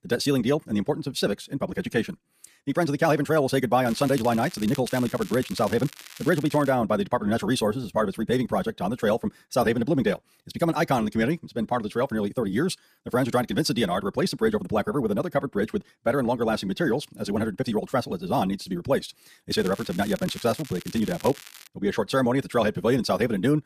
the debt ceiling deal, and the importance of civics in public education. The friends of the Calhaven Trail will say goodbye on Sunday, July night to the Nichols Family Covered Bridge in South Haven. The bridge will be torn down by the Department of Natural Resources as part of its repaving project on the trail from South Haven to Bloomingdale. It's become an icon in the community. It's been part of the trail for nearly 30 years. The friends are trying to convince the DNR to replace the bridge over the Black River with another covered bridge with better and longer lasting materials, as the 150 year old trestle it is on needs to be replaced. They say their efforts have not yet been successful, but they continue to have hope. There will be a short ceremony at the Trailhead Pavilion in South Haven at noon.